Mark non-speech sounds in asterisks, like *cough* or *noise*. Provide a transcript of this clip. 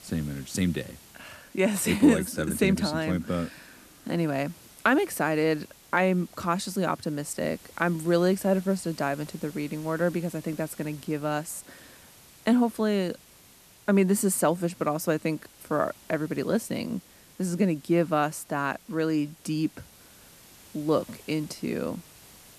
Same energy, same day. *sighs* yeah, same, April, like, same time. Same but... Anyway, I'm excited. I'm cautiously optimistic. I'm really excited for us to dive into the reading order because I think that's going to give us, and hopefully, I mean, this is selfish, but also I think for everybody listening, this is going to give us that really deep look into